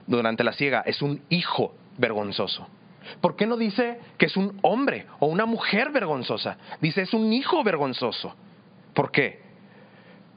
durante la ciega es un hijo vergonzoso. ¿Por qué no dice que es un hombre o una mujer vergonzosa? Dice es un hijo vergonzoso. ¿Por qué?